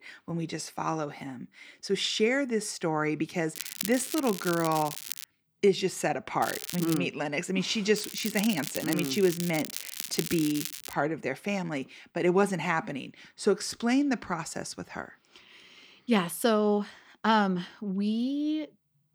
when we just follow him. So share this story because this little girl is just set apart when you meet mm. lennox i mean she just she's a hanson i mean she was meant to be part of their family but it wasn't happening so explain the process with her yeah so um we